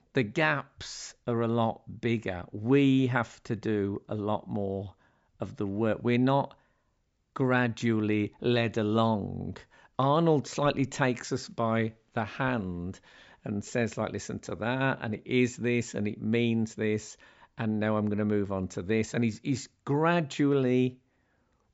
the gaps are a lot bigger we have to do a lot more of the work we're not gradually led along arnold slightly takes us by the hand and says like listen to that and it is this and it means this and now i'm going to move on to this and he's, he's gradually